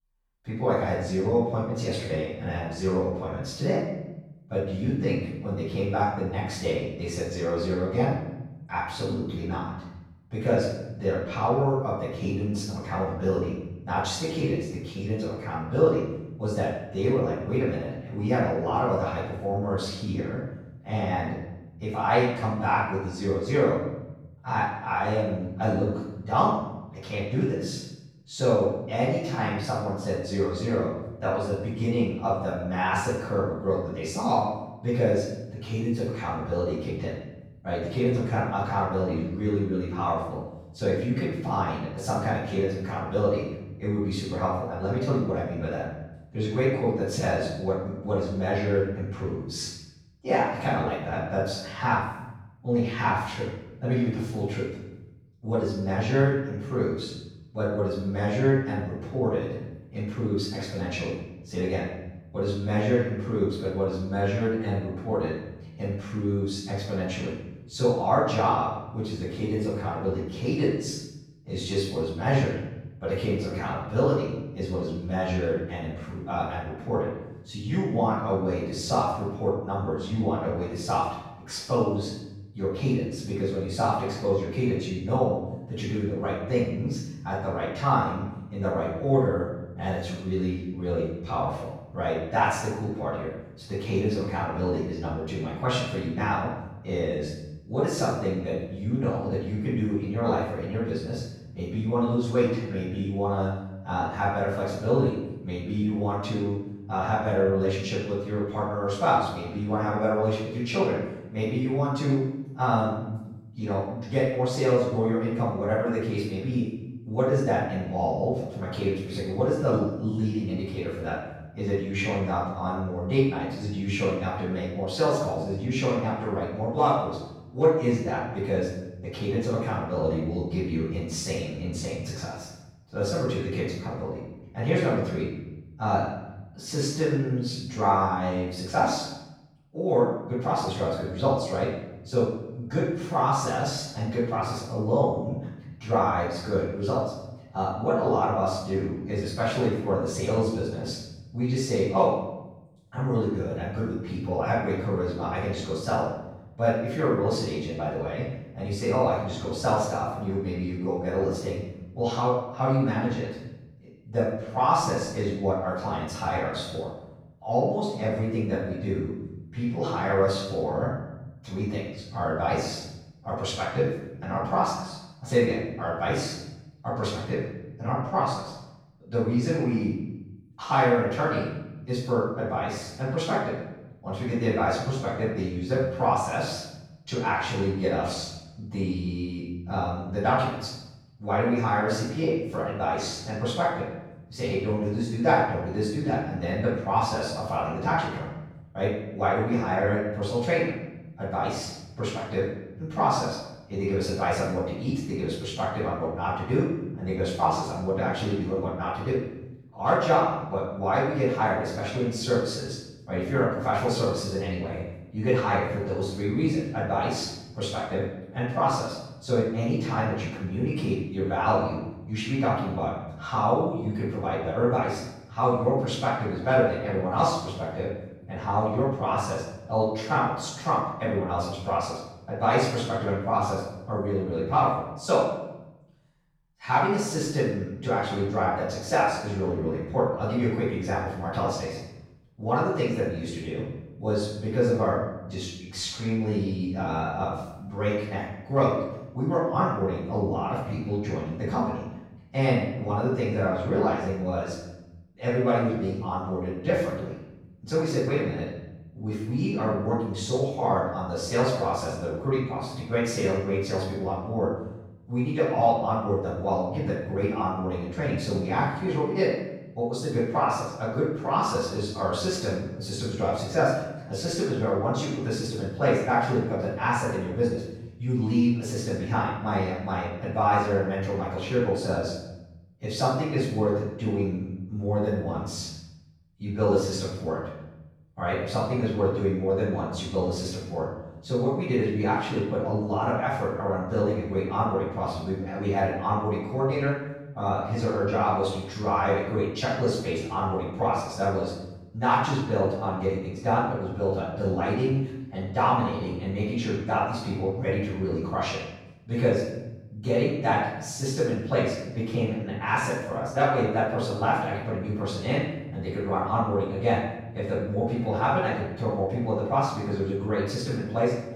people were like I had zero appointments yesterday and I have zero appointments today. But do you think when they came back the next day they said zero zero again? Absolutely not, because their power of the cadence of accountability—not just the cadence—the cadence of accountability was that they were like, wait a minute, we have a lot of other high performers here, and. If I come back with the zero zero, I, I am I look dumb. I can't do this. So anytime someone said zero zero, that was the beginning of the massive curve of growth that they saw because the cadence of accountability kicked in, right? The cadence of account- accountability is really, really powerful. So if you can find some kind of cadence of accountability, it would be super helpful. And let me tell you what I mean by that. There's a great quote that says what what is measured improves yeah i kind of like that that's half only half true let me give you the full truth what is measured improves but what is measured and reported improves exponentially say it again what is measured improves but what is measured and reported improves exponentially so our job which is the cadence of accountability cadence is just what is measured but the cadence of accountability is what is measured and, impro- uh, and reported so, you want a way to soft report numbers. You want a way to soft expose your cadence because when you soft expose your cadence, you know that you're doing the right things at the right time in the right order. And it's really, really powerful, right? That's the cool part here. So, the cadence of accountability is number two. My question for you now is what is something that you know that you can do in your life or in your business? Maybe you want to lose weight. Maybe you want to uh, have better flexibility. Maybe you want to. Uh, have better relationship with your partner or spouse. Maybe you want to have a better relationship with your children. Maybe you want to, um, you know, get more sales, grow your income. Whatever the case may be, what does that involve? From a cadence per second? what is the leading indicator for that? Is it you showing up on more date nights? Is it you showing up to make more sales calls? Is it you showing up to write more blog posts? What is that? Because the cadence of accountability will give you insane, insane success. So that's number two, the cadence of accountability. And here's number three. Uh, Systems drive success, or good process drives good results. Right, so good process and good process alone drives good results. Uh, what a lot of us do is, especially if we're in the sales business, we just say, "Oh, I'm really good. I'm good with people. I have great charisma. I can just go sell it." But if you're a real estate agent, by the way, and you say, "Oh, I can just go sell stuff," and you maybe you go get a listing, well, how how do you manage it? The process is what our clients hire us for. Almost everything that we do, people hire us for three things: our advice, our perspective, and our process. I'll say it again: our advice, our perspective, and our process. The reason we hire an attorney is for advice and perspective. Once we get the advice and perspective, they use their process to actually get us the um, the documents. Why do we hire a CPA for advice and perspective? They say, "Hey, don't do this, do that. Don't do this, do that." And then the process of filing the tax return, right? Why do we hire a personal trainer? Advice, perspective, and process. Hey, they give us advice on what to eat. They give us perspective on what not to do, and they give us process on what to actually do and what not to do. Our job, what, why we get hired, especially in services, right? If you're in a professional services in any way, you get hired for those three reasons: advice, perspective, and process. So, in any time that you communicate your value, you should be talking about how you can provide better advice, how your perspective is better than everyone else's perspective, and how your process will trounce, trump everyone else's process. Advice, perspective, and process are really, really powerful. So, having a system to actually drive that success is really, really important. I'll give you a quick example from our telestays. One of the things that we used to do was because of our just extremely uh, uh, breakneck, growth we were onboarding a lot of people joining the company and one of the things that i was realizing was everybody was being onboarded differently and so we said wait a minute if we are working so hard on the sales process and the recruiting process to get sale great sales on board we need to all onboard them well and give them great onboarding and training so we act here's what we did what was the good process? A good process is our system, our systems drive success. A system is where once you put the system in place, it actually becomes an asset in your business. You leave a system behind. My my advisor and mentor Michael Shergold, says, if something is worth doing more than once, you build a system for it. All right? If something is worth doing more than once, you build a system for it. So what we did is we actually put a lot of effort around building a great onboarding process. We, we had an onboarding coordinator. Uh, his or her job was to drive a great checklist-based onboarding process that was not just built on getting things done, but was built on delighting and dominating and making sure we got these people ready to really crush it. because getting that system in place became an asset for us. that way, if that person left, i could put a new person in and they could run onboarding again. if the more people happened, i could throw more people at the process because there was a great system in place.